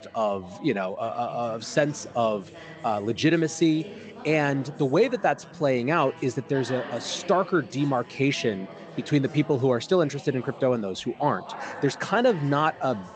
of you know, of sense of uh, legitimacy, and the way that that's playing out is that there's a, a starker demarcation between the people who are still interested in crypto and those who aren't there's kind of not a